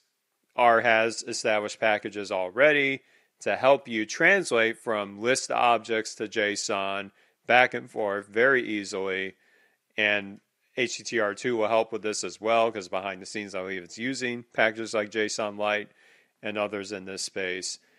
R has established packages already to help you translate from list objects to JSON back and forth very easily. And HTTR2 will help with this as well, because behind the scenes, I believe it's using packages like JSON Lite and others in this space